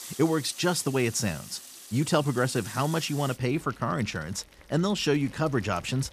It works just the way it sounds. You tell Progressive how much you want to pay for car insurance, and they'll show you coverage options